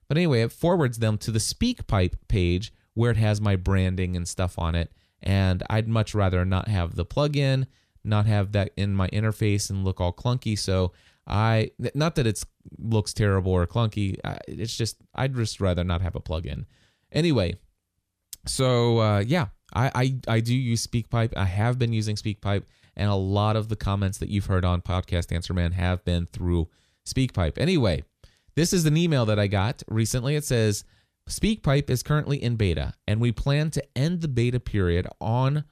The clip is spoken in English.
But anyway, it forwards them to the SpeakPipe page where it has my branding and stuff on it. And I'd much rather not have the plugin. Not have that in my interface and look all clunky. So, I, not that it's looks terrible or clunky. I, it's just, I'd just rather not have a plugin. Anyway, so, uh, yeah, I, I, I do use SpeakPipe. I have been using SpeakPipe, and a lot of the comments that you've heard on Podcast Answer Man have been through SpeakPipe. Anyway, this is an email that I got recently. It says SpeakPipe is currently in beta, and we plan to end the beta period on